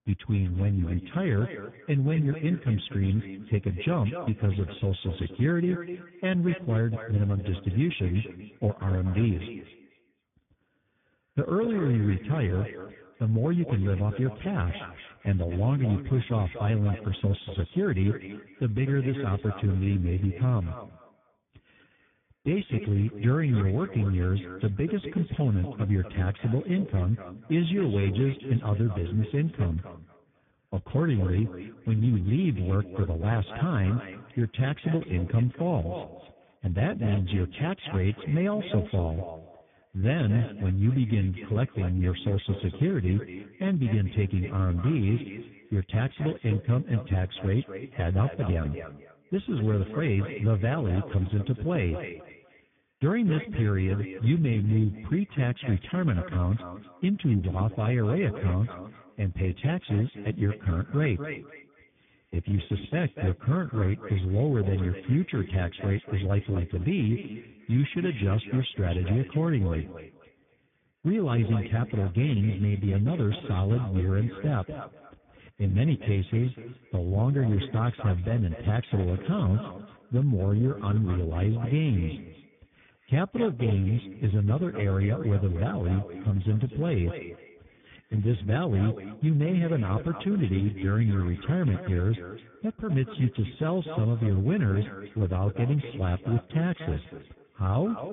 between when you retire and when your income streams take a jump because of Social Security and required minimum distributions, or RMDs. The earlier you retire, the more you can live off your cash, and the longer you push off filing for Social Security, the bigger this opportunity may become. Basically, during your working years, the biggest component of your taxable income. Is your wages and other business income. Accordingly, when you leave work for the last time, your taxable income falls, and that means your tax rates may also fall. Then, when you begin collecting your Social Security and begin taking RMDs, your taxable income and tax rate head up again. This is where the phrase the valley comes into play. During this period, you may move pre tax retirement accounts. Into Roth IRA accounts and pay taxes at your current rate. If you suspect your current rate is lower than your future tax rate is likely to be, you should adjust your strategy accordingly. Realizing capital gains may be another solid year in step. In many cases, the longer your stocks have been in taxable accounts, the more your unrealized gains. Capital gains is another area where the valley comes into play. In this valley, you may have an opportunity during your retirement years that permits you to sell some of your winners without getting slapped with taxes. How?